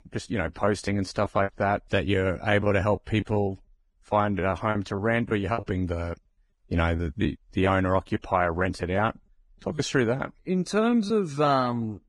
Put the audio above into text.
just you know posting and stuff like that. That you're able to help people find a home to rent, or you're helping the you know the the, the owner occupier rent it out talk us through that in terms of um,